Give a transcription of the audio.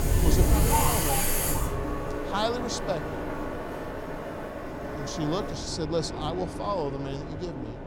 was a pure woman, highly respected. And she looked and she said, Listen, I will follow the man that you give me.